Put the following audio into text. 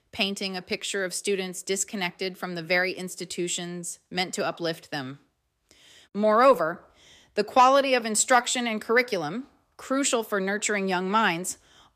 painting a picture of students disconnected from the very institutions meant to uplift them. Moreover, the quality of instruction and curriculum, crucial for nurturing young minds,